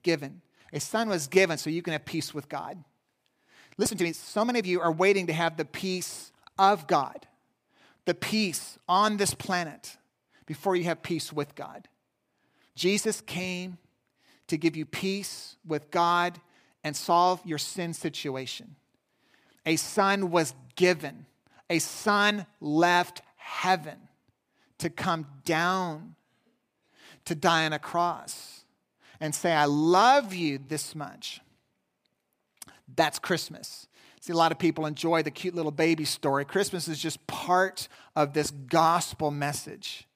Given. A son was given so you can have peace with God. Listen to me, so many of you are waiting to have the peace of God, the peace on this planet, before you have peace with God. Jesus came to give you peace with God and solve your sin situation. A son was given, a son left heaven to come down to die on a cross and say, I love you this much. That's Christmas. See, a lot of people enjoy the cute little baby story. Christmas is just part of this gospel message.